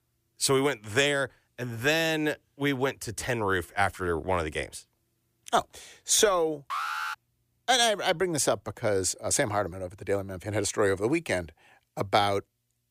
So we went there, and then we went to Ten Roof after one of the games. Oh, so, and I, I bring this up because uh, Sam Hardiman over at the Daily Memphis had a story over the weekend about,